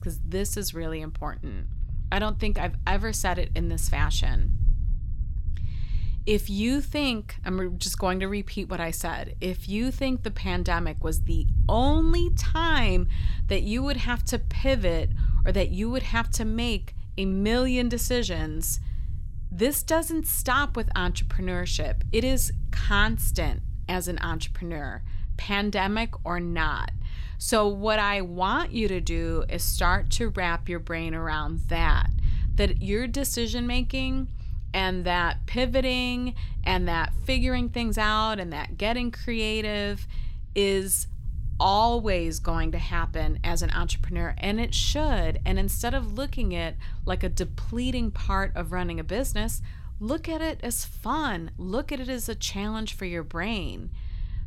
this is really important. I don't think I've ever said it in this fashion. If you think, I'm just going to repeat what I said, if you think the pandemic was the only time that you would have to pivot or that you would have to make a million decisions this doesn't stop with entrepreneurship it is constant as an entrepreneur pandemic or not so what i want you to do is start to wrap your brain around that that your decision making and that pivoting and that figuring things out and that getting creative is Always going to happen as an entrepreneur, and it should. And instead of looking at it like a depleting part of running a business, look at it as fun, look at it as a challenge for your brain.